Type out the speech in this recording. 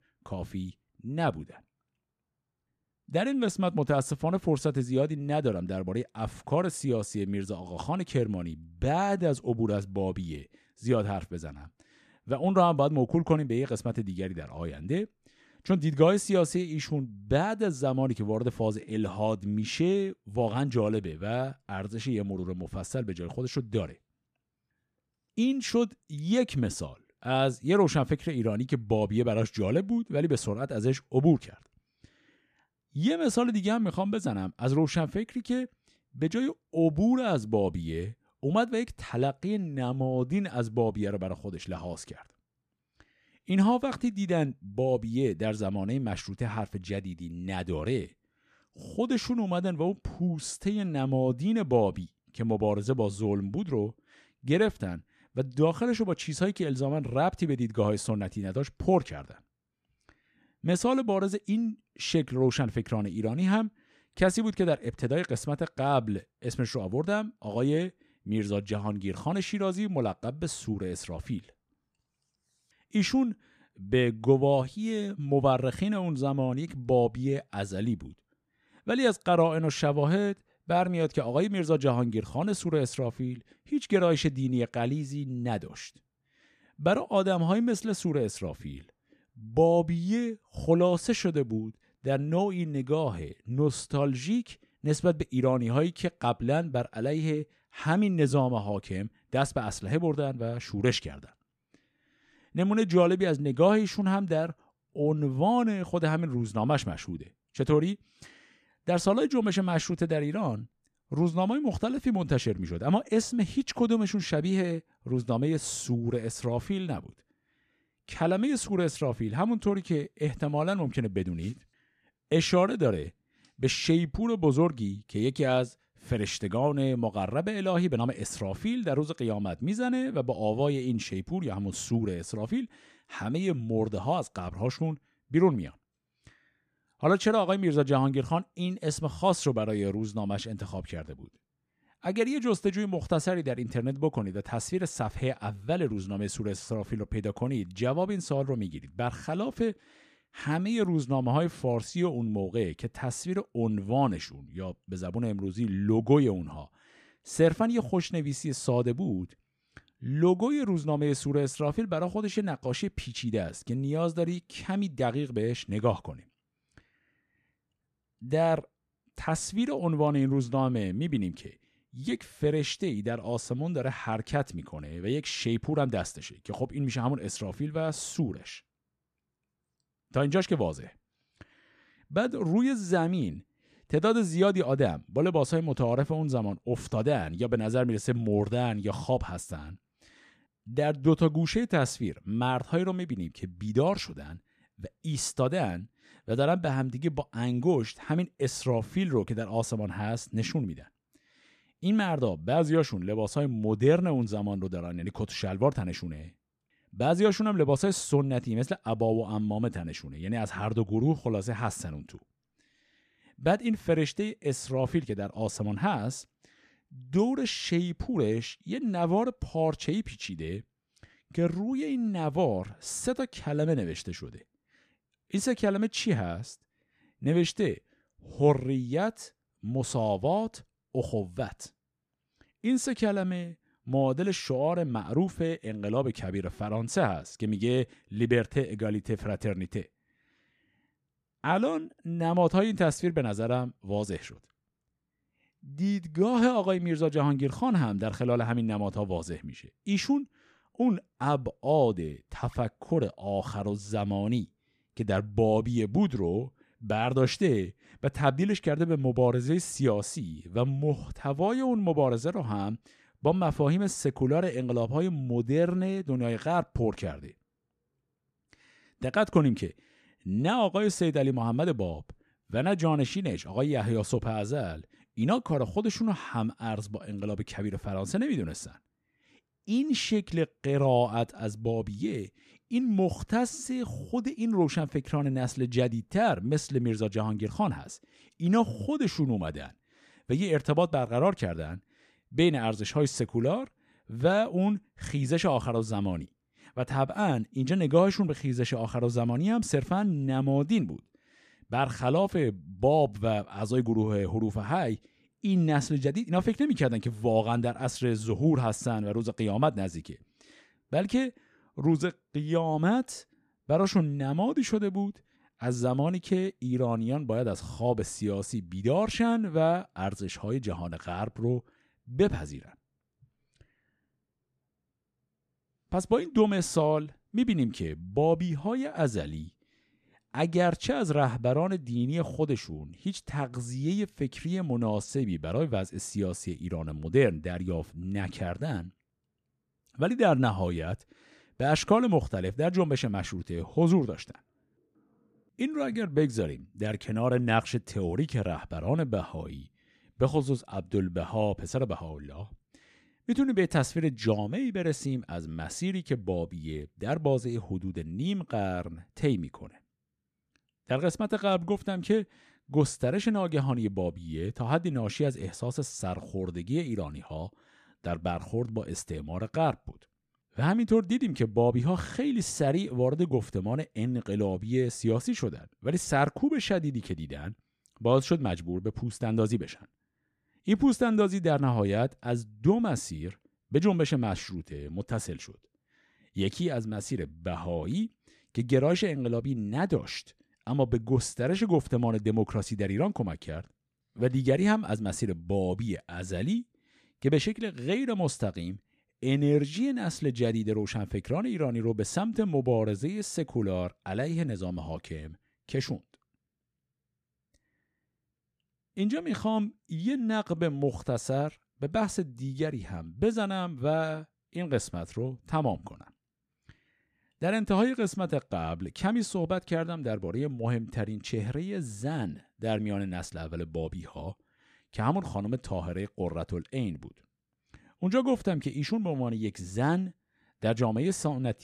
کافی نبودن در این قسمت متاسفانه فرصت زیادی ندارم درباره افکار سیاسی میرزا آقاخان کرمانی بعد از عبور از بابیه زیاد حرف بزنم و اون را هم باید موکول کنیم به یه قسمت دیگری در آینده چون دیدگاه سیاسی ایشون بعد از زمانی که وارد فاز الهاد میشه واقعا جالبه و ارزش یه مرور مفصل به جای خودش رو داره این شد یک مثال از یه روشنفکر ایرانی که بابیه براش جالب بود ولی به سرعت ازش عبور کرد یه مثال دیگه هم میخوام بزنم از روشن فکری که به جای عبور از بابیه اومد و یک تلقی نمادین از بابیه رو برای خودش لحاظ کرد اینها وقتی دیدن بابیه در زمانه مشروطه حرف جدیدی نداره خودشون اومدن و اون پوسته نمادین بابی که مبارزه با ظلم بود رو گرفتن و داخلش رو با چیزهایی که الزامن ربطی به دیدگاه سنتی نداشت پر کردن مثال بارز این شکل روشن فکران ایرانی هم کسی بود که در ابتدای قسمت قبل اسمش رو آوردم آقای میرزا جهانگیر خان شیرازی ملقب به سور اسرافیل ایشون به گواهی مورخین اون زمان یک بابی ازلی بود ولی از قرائن و شواهد برمیاد که آقای میرزا جهانگیر خان سور اسرافیل هیچ گرایش دینی قلیزی نداشت برای آدم های مثل سور اسرافیل بابیه خلاصه شده بود در نوعی نگاه نستالژیک نسبت به ایرانی هایی که قبلا بر علیه همین نظام حاکم دست به اسلحه بردن و شورش کردند. نمونه جالبی از نگاهشون هم در عنوان خود همین روزنامهش مشهوده. چطوری؟ در سالهای جمعش مشروطه در ایران روزنامه مختلفی منتشر می شد. اما اسم هیچ کدومشون شبیه روزنامه سور اسرافیل نبود. کلمه سور اسرافیل همونطوری که احتمالا ممکنه بدونید اشاره داره به شیپور بزرگی که یکی از فرشتگان مقرب الهی به نام اسرافیل در روز قیامت میزنه و با آوای این شیپور یا همون سور اسرافیل همه مرده ها از قبرهاشون بیرون میان حالا چرا آقای میرزا جهانگیرخان این اسم خاص رو برای روزنامهش انتخاب کرده بود؟ اگر یه جستجوی مختصری در اینترنت بکنید و تصویر صفحه اول روزنامه سور اسرافیل رو پیدا کنید جواب این سوال رو میگیرید برخلاف همه روزنامه های فارسی و اون موقع که تصویر عنوانشون یا به زبون امروزی لوگوی اونها صرفا یه خوشنویسی ساده بود لوگوی روزنامه سور اسرافیل برای خودش نقاشی پیچیده است که نیاز داری کمی دقیق بهش نگاه کنیم در تصویر عنوان این روزنامه میبینیم که یک فرشته در آسمون داره حرکت میکنه و یک شیپور هم دستشه که خب این میشه همون اسرافیل و سورش تا اینجاش که واضحه بعد روی زمین تعداد زیادی آدم با لباس های متعارف اون زمان افتادن یا به نظر میرسه مردن یا خواب هستن در دوتا گوشه تصویر مردهایی رو میبینیم که بیدار شدن و ایستادن و دارن به همدیگه با انگشت همین اسرافیل رو که در آسمان هست نشون میدن این مردها بعضیاشون لباس های مدرن اون زمان رو دارن یعنی کت شلوار تنشونه بعضی هاشون هم لباس های سنتی مثل عبا و امامه تنشونه یعنی از هر دو گروه خلاصه هستن اون تو بعد این فرشته اسرافیل که در آسمان هست دور شیپورش یه نوار پارچهی پیچیده که روی این نوار سه تا کلمه نوشته شده این سه کلمه چی هست؟ نوشته حریت، مساوات، اخوت این سه کلمه معادل شعار معروف انقلاب کبیر فرانسه هست که میگه لیبرته اگالیت فراترنیته الان نمادهای این تصویر به نظرم واضح شد دیدگاه آقای میرزا خان هم در خلال همین نمادها واضح میشه ایشون اون ابعاد تفکر آخر و زمانی که در بابی بود رو برداشته و تبدیلش کرده به مبارزه سیاسی و محتوای اون مبارزه رو هم با مفاهیم سکولار انقلاب های مدرن دنیای غرب پر کرده دقت کنیم که نه آقای سید علی محمد باب و نه جانشینش آقای یحیی صبح ازل اینا کار خودشون رو هم ارز با انقلاب کبیر فرانسه نمیدونستن این شکل قرائت از بابیه این مختص خود این روشنفکران نسل جدیدتر مثل میرزا خان هست اینا خودشون اومدن و یه ارتباط برقرار کردن بین ارزش های سکولار و اون خیزش آخر و زمانی و طبعا اینجا نگاهشون به خیزش آخر و زمانی هم صرفا نمادین بود برخلاف باب و اعضای گروه حروف حی این نسل جدید اینا فکر نمی کردن که واقعا در اصر ظهور هستن و روز قیامت نزدیکه بلکه روز قیامت براشون نمادی شده بود از زمانی که ایرانیان باید از خواب سیاسی بیدارشن و ارزش های جهان غرب رو بپذیرن پس با این دو مثال میبینیم که بابی های ازلی اگرچه از رهبران دینی خودشون هیچ تغذیه فکری مناسبی برای وضع سیاسی ایران مدرن دریافت نکردن ولی در نهایت به اشکال مختلف در جنبش مشروطه حضور داشتن این را اگر بگذاریم در کنار نقش تئوریک رهبران بهایی به خصوص عبدالبها پسر بها میتونیم به تصویر جامعی برسیم از مسیری که بابیه در بازه حدود نیم قرن طی میکنه در قسمت قبل گفتم که گسترش ناگهانی بابیه تا حدی ناشی از احساس سرخوردگی ایرانی ها در برخورد با استعمار غرب بود و همینطور دیدیم که بابی ها خیلی سریع وارد گفتمان انقلابی سیاسی شدند ولی سرکوب شدیدی که دیدن باز شد مجبور به پوست اندازی بشن این پوست در نهایت از دو مسیر به جنبش مشروطه متصل شد. یکی از مسیر بهایی که گرایش انقلابی نداشت اما به گسترش گفتمان دموکراسی در ایران کمک کرد و دیگری هم از مسیر بابی ازلی که به شکل غیر مستقیم انرژی نسل جدید روشنفکران ایرانی رو به سمت مبارزه سکولار علیه نظام حاکم کشوند. اینجا میخوام یه نقب مختصر به بحث دیگری هم بزنم و این قسمت رو تمام کنم در انتهای قسمت قبل کمی صحبت کردم درباره مهمترین چهره زن در میان نسل اول بابی ها که همون خانم تاهره قررت این بود. اونجا گفتم که ایشون به عنوان یک زن در جامعه